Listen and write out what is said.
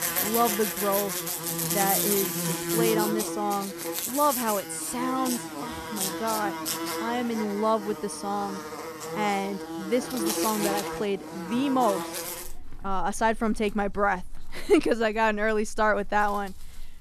Love the growth that is displayed on this song. Love how it sounds. Oh my God. I am in love with this song. And this was the song that I played the most, uh, aside from Take My Breath, because I got an early start with that one